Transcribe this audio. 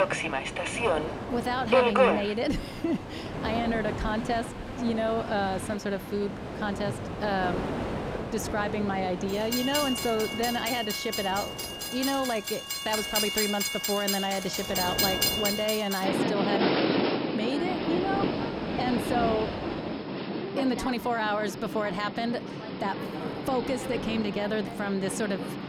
Without having made it, I entered a contest, you know, uh, some sort of food contest um, describing my idea, you know. And so then I had to ship it out, you know, like it, that was probably three months before. And then I had to ship it out like one day and I still hadn't made it, you know. And so in the 24 hours before it happened, that focus that came together from this sort of